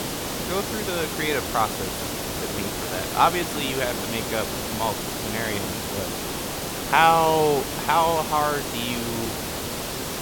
go through the creative process with me for that. Obviously you have to make up multiple scenarios, but how how hard do you